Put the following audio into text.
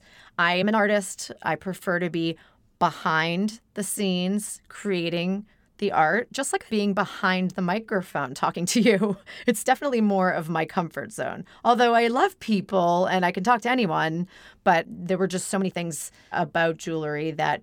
I am an artist, I prefer to be behind the scenes creating. The art, just like being behind the microphone talking to you. It's definitely more of my comfort zone. Although I love people and I can talk to anyone, but there were just so many things about jewelry that